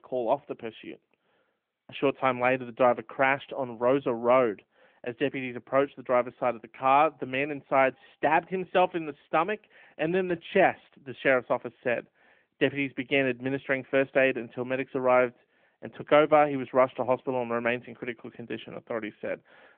call off the pursuit. A short time later, the driver crashed on Rosa Road. As deputies approached the driver's side of the car, the man inside stabbed himself in the stomach and then the chest, the sheriff's office said. Deputies began administering first aid until medics arrived and took over. He was rushed to hospital and remains in critical condition, authorities said.